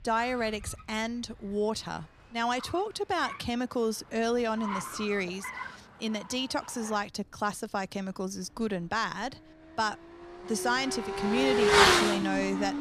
diuretics, and water. Now, I talked about chemicals early on in the series in that detoxes like to classify chemicals as good and bad but the scientific community actually know that